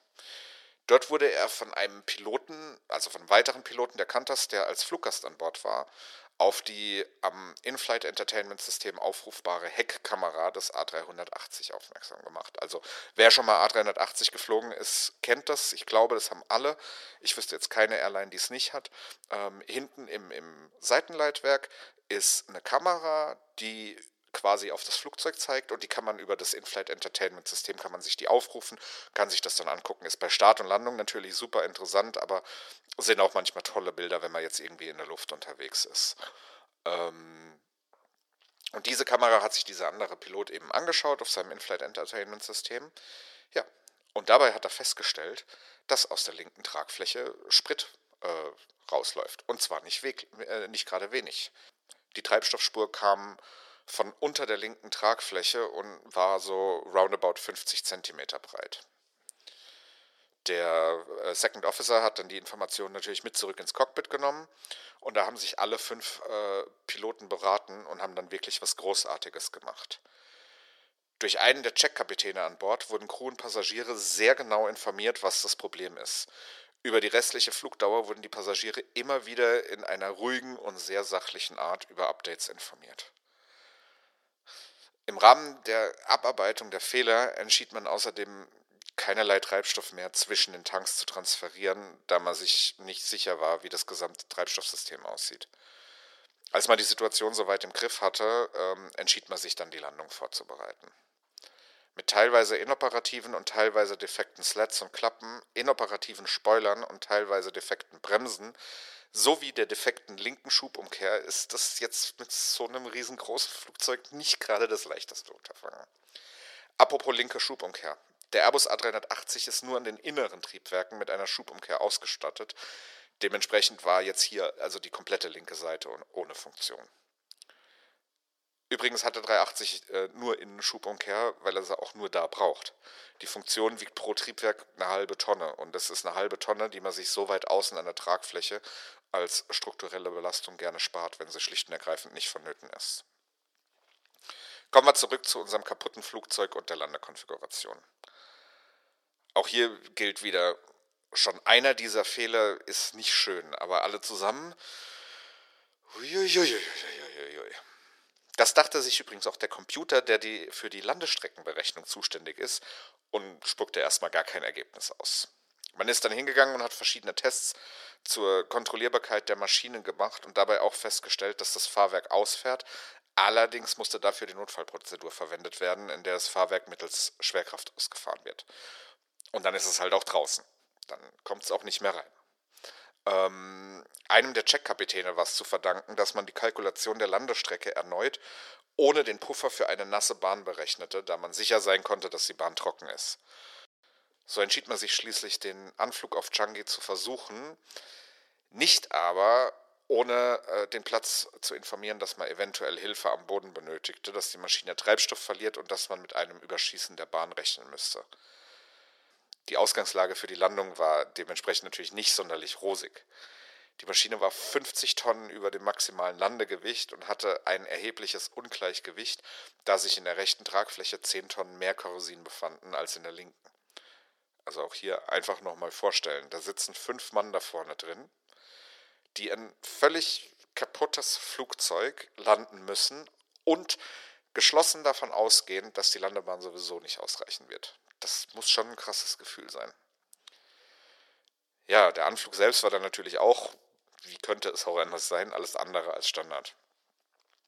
Dort wurde er von einem Piloten, also von einem weiteren Piloten der Kantas, der als Fluggast an Bord war, auf die am um, In-Flight Entertainment System aufrufbare Heckkamera des A380 aufmerksam gemacht. Also, wer schon mal A380 geflogen ist, kennt das. Ich glaube, das haben alle. Ich wüsste jetzt keine Airline, die es nicht hat. Ähm, hinten im, im Seitenleitwerk ist eine Kamera, die quasi auf das Flugzeug zeigt und die kann man über das Inflight Entertainment System, kann man sich die aufrufen, kann sich das dann angucken, ist bei Start und Landung natürlich super interessant, aber sind auch manchmal tolle Bilder, wenn man jetzt irgendwie in der Luft unterwegs ist. Und diese Kamera hat sich dieser andere Pilot eben angeschaut auf seinem Inflight Entertainment System. Ja, und dabei hat er festgestellt, dass aus der linken Tragfläche Sprit äh, rausläuft. Und zwar nicht, weg, äh, nicht gerade wenig. Die Treibstoffspur kam von unter der linken Tragfläche und war so roundabout 50 Zentimeter breit. Der Second Officer hat dann die Informationen natürlich mit zurück ins Cockpit genommen und da haben sich alle fünf äh, Piloten beraten und haben dann wirklich was Großartiges gemacht. Durch einen der Checkkapitäne an Bord wurden Crew und Passagiere sehr genau informiert, was das Problem ist. Über die restliche Flugdauer wurden die Passagiere immer wieder in einer ruhigen und sehr sachlichen Art über Updates informiert. Im Rahmen der Abarbeitung der Fehler entschied man außerdem, keinerlei Treibstoff mehr zwischen den Tanks zu transferieren, da man sich nicht sicher war, wie das gesamte Treibstoffsystem aussieht. Als man die Situation so weit im Griff hatte, entschied man sich dann die Landung vorzubereiten. Mit teilweise inoperativen und teilweise defekten Slats und Klappen, inoperativen Spoilern und teilweise defekten Bremsen. So wie der defekten linken Schubumkehr ist das jetzt mit so einem riesengroßen Flugzeug nicht gerade das leichteste Unterfangen. Apropos linke Schubumkehr. Der Airbus A380 ist nur an in den inneren Triebwerken mit einer Schubumkehr ausgestattet. Dementsprechend war jetzt hier also die komplette linke Seite und ohne Funktion. Übrigens hat der 380 äh, nur innen Schubumkehr, weil er sie auch nur da braucht. Die Funktion wiegt pro Triebwerk eine halbe Tonne. Und das ist eine halbe Tonne, die man sich so weit außen an der Tragfläche... Als strukturelle Belastung gerne spart, wenn sie schlicht und ergreifend nicht vonnöten ist. Kommen wir zurück zu unserem kaputten Flugzeug und der Landekonfiguration. Auch hier gilt wieder, schon einer dieser Fehler ist nicht schön, aber alle zusammen. Uiuiuiuiui. Das dachte sich übrigens auch der Computer, der die für die Landestreckenberechnung zuständig ist und spuckte erstmal gar kein Ergebnis aus. Man ist dann hingegangen und hat verschiedene Tests zur Kontrollierbarkeit der Maschinen gemacht und dabei auch festgestellt, dass das Fahrwerk ausfährt. Allerdings musste dafür die Notfallprozedur verwendet werden, in der das Fahrwerk mittels Schwerkraft ausgefahren wird. Und dann ist es halt auch draußen. Dann kommt es auch nicht mehr rein. Ähm, einem der Checkkapitäne war es zu verdanken, dass man die Kalkulation der Landestrecke erneut ohne den Puffer für eine nasse Bahn berechnete, da man sicher sein konnte, dass die Bahn trocken ist. So entschied man sich schließlich, den Anflug auf Changi zu versuchen. Nicht aber, ohne äh, den Platz zu informieren, dass man eventuell Hilfe am Boden benötigte, dass die Maschine Treibstoff verliert und dass man mit einem Überschießen der Bahn rechnen müsste. Die Ausgangslage für die Landung war dementsprechend natürlich nicht sonderlich rosig. Die Maschine war 50 Tonnen über dem maximalen Landegewicht und hatte ein erhebliches Ungleichgewicht, da sich in der rechten Tragfläche 10 Tonnen mehr Kerosin befanden als in der linken. Also auch hier einfach nochmal vorstellen: Da sitzen fünf Mann da vorne drin die ein völlig kaputtes Flugzeug landen müssen und geschlossen davon ausgehen, dass die Landebahn sowieso nicht ausreichen wird. Das muss schon ein krasses Gefühl sein. Ja, der Anflug selbst war dann natürlich auch, wie könnte es auch anders sein, alles andere als Standard.